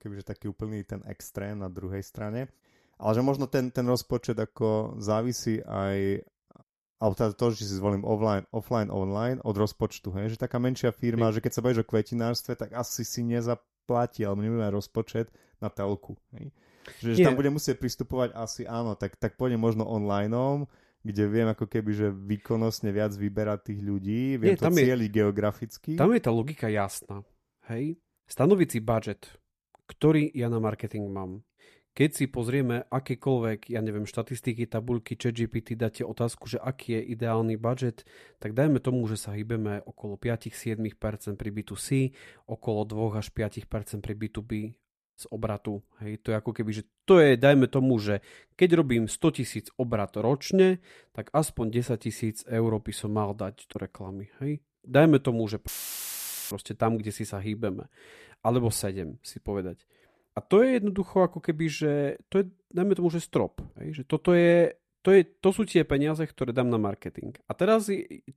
keby, že taký úplný ten extrém na druhej strane. Ale že možno ten, ten rozpočet ako závisí aj alebo to, že si zvolím offline, offline online od rozpočtu. Hej? Že taká menšia firma, ja. že keď sa bojíš o kvetinárstve, tak asi si nezaplatí alebo nebude rozpočet na telku. Hej? Že, že tam bude musieť pristupovať asi áno, tak, tak pôjdem možno online kde viem ako keby, že výkonnostne viac vyberať tých ľudí, viem Nie, tam to tam cieli geograficky. Tam je tá logika jasná, hej. Stanoviť si budget, ktorý ja na marketing mám. Keď si pozrieme akékoľvek, ja neviem, štatistiky, tabuľky, chat ty dáte otázku, že aký je ideálny budget, tak dajme tomu, že sa hýbeme okolo 5-7% pri B2C, okolo 2-5% pri B2B z obratu. Hej, to je ako keby, že to je, dajme tomu, že keď robím 100 tisíc obrat ročne, tak aspoň 10 tisíc eur by som mal dať do reklamy. Hej. Dajme tomu, že proste tam, kde si sa hýbeme. Alebo 7 si povedať. A to je jednoducho ako keby, že to je, dajme tomu, že strop. Že toto je, to, je, to sú tie peniaze, ktoré dám na marketing. A teraz,